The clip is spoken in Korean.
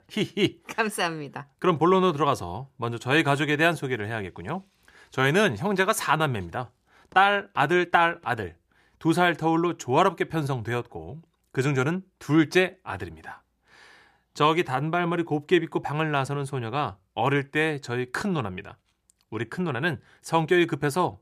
히히. 감사합니다. 그럼 본론으로 들어가서, 먼저 저희 가족에 대한 소개를 해야겠군요. 저희는 형제가 4남매입니다. 딸, 아들, 딸, 아들. 두살 터울로 조화롭게 편성되었고, 그중 저는 둘째 아들입니다. 저기 단발머리 곱게 빗고 방을 나서는 소녀가 어릴 때 저희 큰 누나입니다. 우리 큰 누나는 성격이 급해서